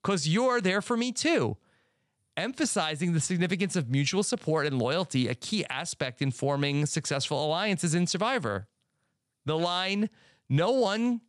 you're there for me too. Emphasizing the significance of mutual support and loyalty, a key aspect in forming successful alliances in Survivor. The line, No one